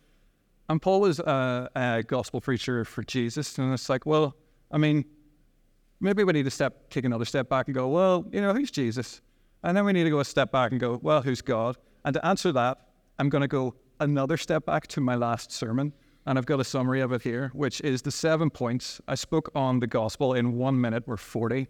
And Paul was a, a gospel preacher for Jesus. And it's like, well, I mean, maybe we need to take another step back and go, well, you know, who's Jesus? And then we need to go a step back and go, well, who's God? And to answer that, I'm going to go another step back to my last sermon. And I've got a summary of it here, which is the seven points I spoke on the gospel in one minute were 40.